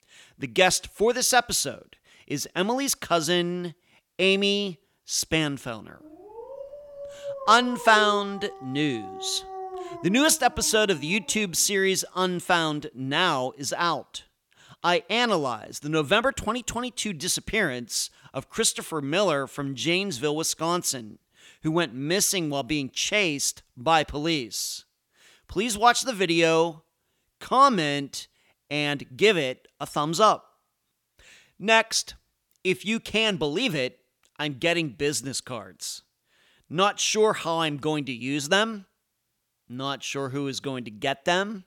the guest for this episode is emily's cousin amy spanfeller. unfound news the newest episode of the youtube series unfound now is out. I analyzed the November 2022 disappearance of Christopher Miller from Janesville, Wisconsin, who went missing while being chased by police. Please watch the video, comment, and give it a thumbs up. Next, if you can believe it, I'm getting business cards. Not sure how I'm going to use them, not sure who is going to get them.